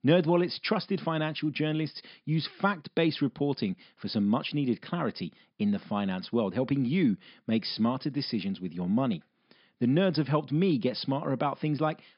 nerdwallet's trusted financial journalists use fact-based reporting for some much-needed clarity in the finance world helping you make smarter decisions with your money the nerds have helped me get smarter about things like